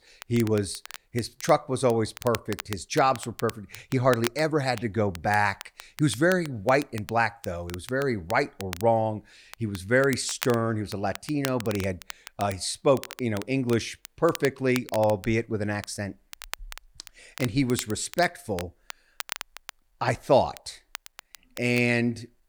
He was, his truck was always perfect. His jobs were perfect. He hardly ever had to go back. He was very white and black, though. He was very right or wrong. He was very stern. He was a Latino, but he had, uh, he spoke, you know, English perfectly, albeit with an accent. And he was respectful i thought and